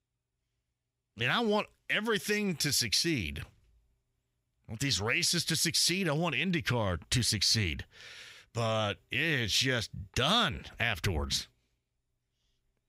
and I want everything to succeed. I want these races to succeed. I want IndyCar to succeed, but it's just done afterwards.